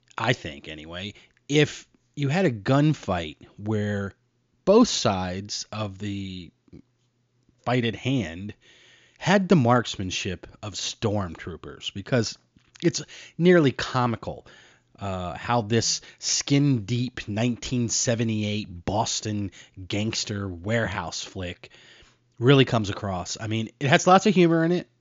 I think, anyway, if you had a gunfight where both sides of the fight at hand. Had the marksmanship of stormtroopers because it's nearly comical uh, how this skin deep 1978 Boston gangster warehouse flick really comes across. I mean, it has lots of humor in it